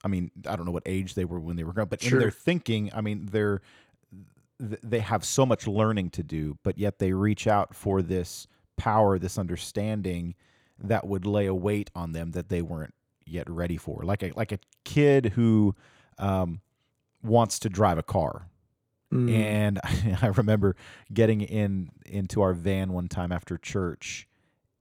mean, I don't know what age they were when they were up, but sure. in their thinking, I mean, they're—they th- have so much learning to do, but yet they reach out for this power, this understanding that would lay a weight on them that they weren't yet ready for like a, like a kid who um, wants to drive a car mm. and i remember getting in into our van one time after church